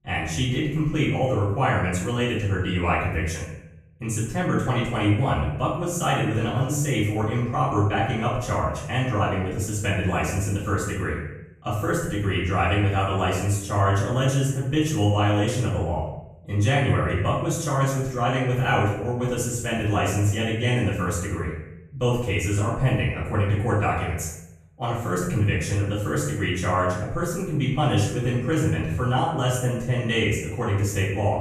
And she did complete all the requirements related to her DUI conviction. In September 2021, Buck was cited with an unsafe or improper backing up charge and driving with a suspended license in the first degree. A first degree driving without a license charge alleges habitual violation of the law. In January, Buck was charged with driving without or with a suspended license yet again in the first degree. Both cases are pending, according to court documents. On a first conviction of the first degree charge, a person can be punished with imprisonment for not less than 10 days, according to state law.